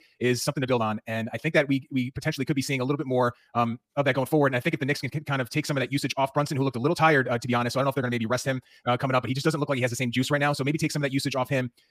is something to build on, and I think that we we potentially could be seeing a little bit more um, of that going forward. And I think if the Knicks can kind of take some of that usage off Brunson, who looked a little tired uh, to be honest, so I don't know if they're going to maybe rest him uh, coming up, but he just doesn't look like he has the same juice right now. So maybe take some of that usage off him,